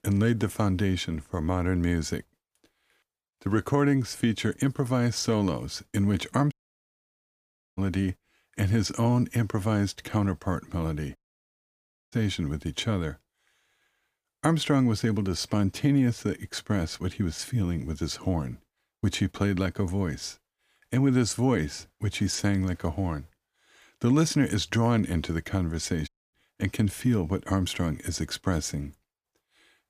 and laid the foundation for modern music. The recordings feature improvised solos in which Armstrong melody and his own improvised counterpart melody conversation with each other. Armstrong was able to spontaneously express what he was feeling with his horn, which he played like a voice. And with his voice, which he sang like a horn. The listener is drawn into the conversation and can feel what Armstrong is expressing.